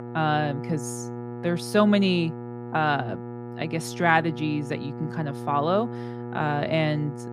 because um, there's so many, uh, I guess, strategies that you can kind of follow. Uh, and